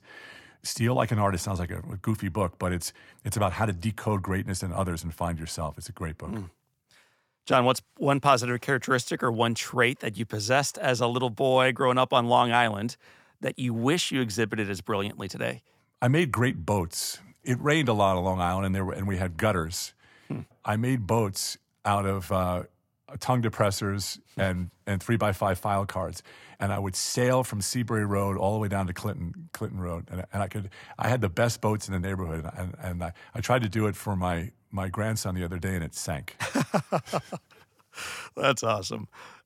Steel like an artist sounds like a, a goofy book but it's it's about how to decode greatness in others and find yourself it's a great book. Mm. John what's one positive characteristic or one trait that you possessed as a little boy growing up on Long Island that you wish you exhibited as brilliantly today? I made great boats. It rained a lot on Long Island and there were, and we had gutters. Mm. I made boats out of uh, tongue depressors and, and three by five file cards and i would sail from seabury road all the way down to clinton, clinton road and I, and I could i had the best boats in the neighborhood and i, and I, I tried to do it for my, my grandson the other day and it sank that's awesome